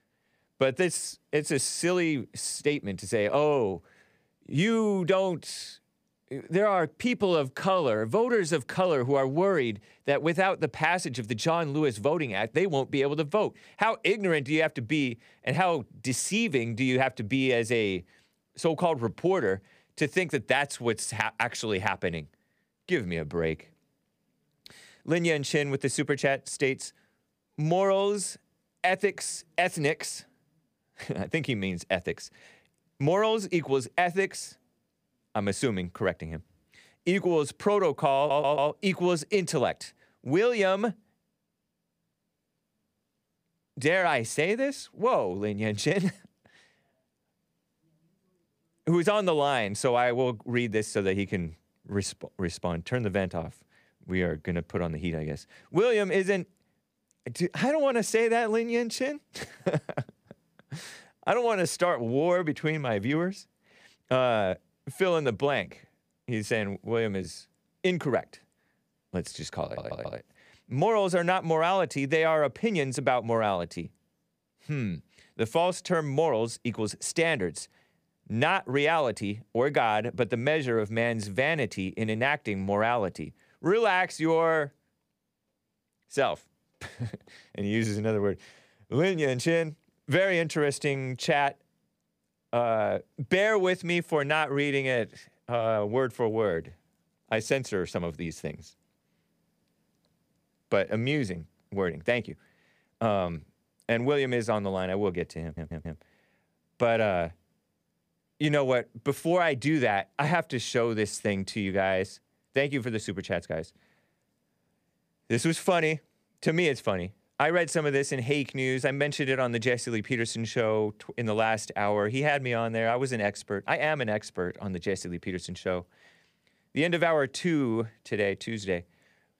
but this it's a silly statement to say oh you don't there are people of color voters of color who are worried that without the passage of the john lewis voting act they won't be able to vote how ignorant do you have to be and how deceiving do you have to be as a so-called reporter to think that that's what's ha- actually happening give me a break lin yan chin with the super chat states morals ethics ethnics i think he means ethics morals equals ethics i'm assuming correcting him equals protocol equals intellect william dare i say this whoa lin yan chin Who's on the line, so I will read this so that he can resp- respond. Turn the vent off. We are gonna put on the heat, I guess. William isn't. Do, I don't wanna say that, Lin Yin Chin. I don't wanna start war between my viewers. Uh, fill in the blank. He's saying William is incorrect. Let's just call it. Morals are not morality, they are opinions about morality. Hmm. The false term morals equals standards not reality or god but the measure of man's vanity in enacting morality relax your self and he uses another word lin Yan chen very interesting chat uh, bear with me for not reading it uh, word for word i censor some of these things but amusing wording thank you um, and william is on the line i will get to him but uh, you know what? Before I do that, I have to show this thing to you guys. Thank you for the super chats, guys. This was funny. To me, it's funny. I read some of this in Hake News. I mentioned it on the Jesse Lee Peterson show in the last hour. He had me on there. I was an expert. I am an expert on the Jesse Lee Peterson show. The end of hour two today, Tuesday.